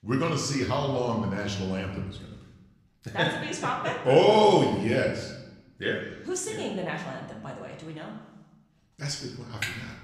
going to see how long the national anthem is going to be that's the biggest prop bet oh yes yeah who's singing yeah. the national anthem by the way do we know that's a good point I forgot